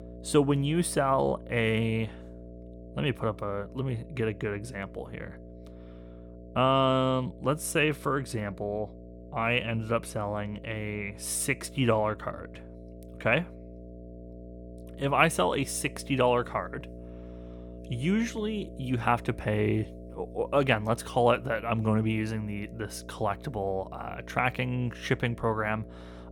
so when you sell a let me put up a, let me get a good example here. Um, let's say, for example, I ended up selling a $60 card. Okay. If I sell a $60 card, usually you have to pay, again, let's call it that I'm going to be using the this collectible uh, tracking shipping program.